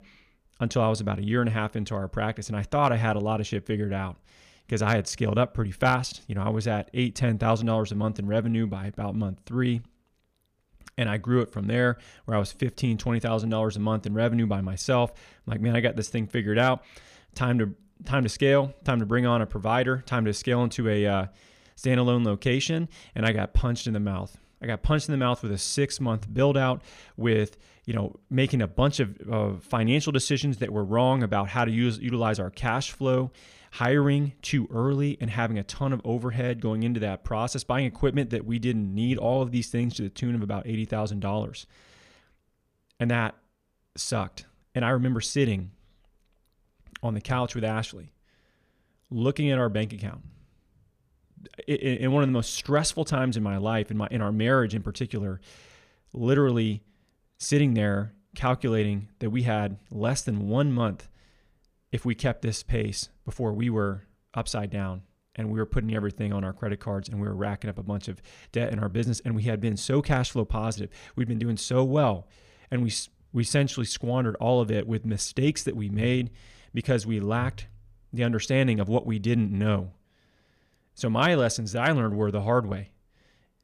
until I was about a year and a half into our practice. And I thought I had a lot of shit figured out because I had scaled up pretty fast. You know, I was at eight, ten thousand dollars a month in revenue by about month three, and I grew it from there where I was fifteen, twenty thousand dollars a month in revenue by myself. Like, man, I got this thing figured out. Time to time to scale. Time to bring on a provider. Time to scale into a. standalone location and i got punched in the mouth i got punched in the mouth with a six month build out with you know making a bunch of uh, financial decisions that were wrong about how to use utilize our cash flow hiring too early and having a ton of overhead going into that process buying equipment that we didn't need all of these things to the tune of about $80000 and that sucked and i remember sitting on the couch with ashley looking at our bank account in one of the most stressful times in my life in my in our marriage in particular, literally sitting there calculating that we had less than one month if we kept this pace before we were upside down and we were putting everything on our credit cards and we were racking up a bunch of debt in our business and we had been so cash flow positive. we'd been doing so well. and we, we essentially squandered all of it with mistakes that we made because we lacked the understanding of what we didn't know. So my lessons that I learned were the hard way.